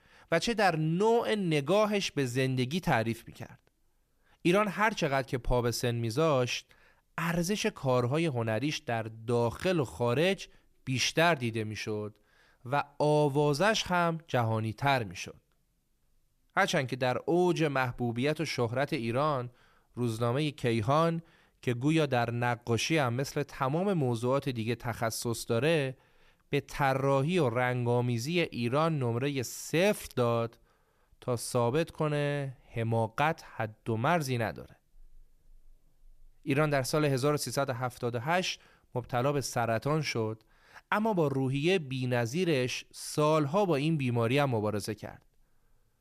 و چه در نوع نگاهش به زندگی تعریف میکرد ایران هر چقدر که پا به سن میذاشت ارزش کارهای هنریش در داخل و خارج بیشتر دیده میشد و آوازش هم جهانی تر میشد هرچند که در اوج محبوبیت و شهرت ایران روزنامه کیهان که گویا در نقاشی هم مثل تمام موضوعات دیگه تخصص داره به طراحی و رنگامیزی ایران نمره صفر داد تا ثابت کنه حماقت حد و مرزی نداره ایران در سال 1378 مبتلا به سرطان شد اما با روحیه بی نظیرش سالها با این بیماری هم مبارزه کرد